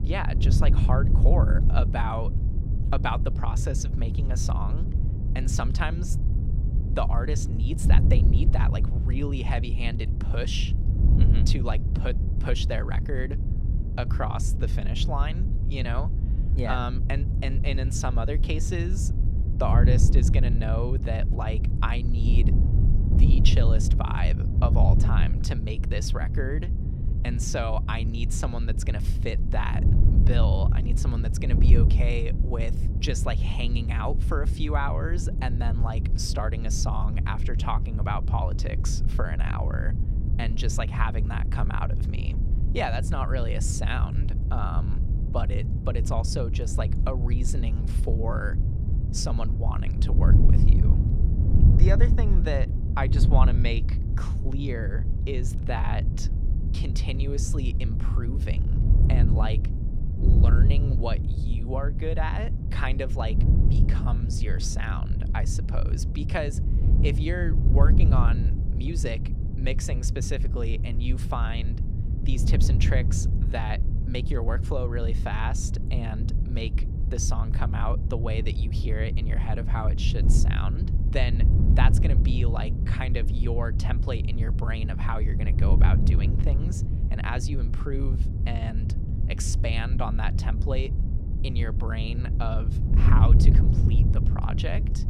Yeah, just like hardcore about about the process of making a song and sometimes the artist needs that they need that like really heavy-handed push mm-hmm. to like put push their record across the finish line you know yeah. um, and and and in some other cases the artist is gonna know that like i need the chillest vibe of all time to make this record and so i need someone that's gonna fit that bill i need someone that's gonna be okay with just like hanging out for a few hours and then like starting a song after talking about politics for an hour and just like having that come out of me yeah that's not really a sound um, but it but it's also just like a reasoning for someone wanting to work with you the other thing that i just want to make clear is that Continuously improving and like learning what you are good at kind of like becomes your sound, I suppose. Because if you're working on music, mixing specifically, and you find these tips and tricks that make your workflow really fast and make the song come out the way that you hear it in your head of how it should sound then that's going to be like kind of your template in your brain of how you're going to go about doing things and as you improve and expand on that template in your brain of how to complete the project